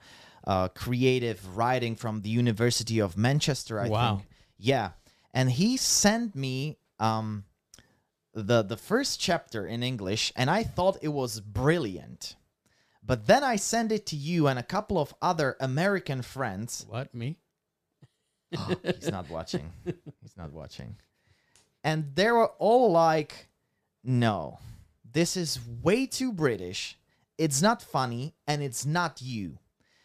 uh, creative writing from the University of Manchester, I wow. think. Yeah. And he sent me um, the the first chapter in English, and I thought it was brilliant. But then I send it to you and a couple of other American friends. What, me? Oh, he's not watching. he's not watching. And they were all like, "No, this is way too British. It's not funny, and it's not you."